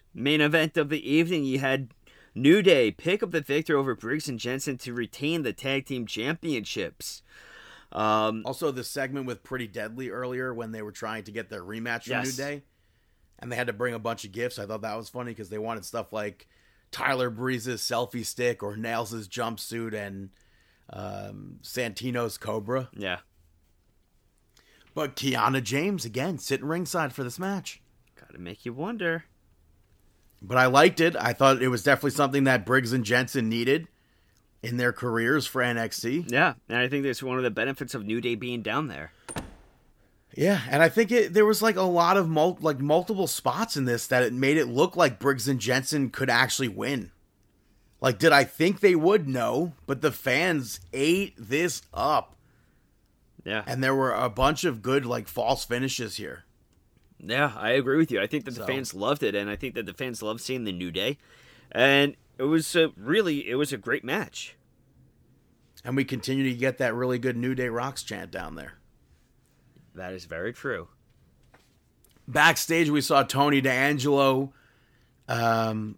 Main event of the evening, you had New Day pick up the victor over Briggs and Jensen to retain the tag team championships. Um, also, the segment with Pretty Deadly earlier when they were trying to get their rematch for yes. New Day, and they had to bring a bunch of gifts. I thought that was funny because they wanted stuff like Tyler Breeze's selfie stick or Nails's jumpsuit and. Um Santino's Cobra, yeah. But Kiana James again sitting ringside for this match. Gotta make you wonder. But I liked it. I thought it was definitely something that Briggs and Jensen needed in their careers for NXT. Yeah, and I think that's one of the benefits of New Day being down there. Yeah, and I think it there was like a lot of mul- like multiple spots in this that it made it look like Briggs and Jensen could actually win. Like, did I think they would know, but the fans ate this up. Yeah. And there were a bunch of good, like, false finishes here. Yeah, I agree with you. I think that the so. fans loved it, and I think that the fans love seeing the New Day. And it was a really it was a great match. And we continue to get that really good New Day rocks chant down there. That is very true. Backstage we saw Tony D'Angelo. Um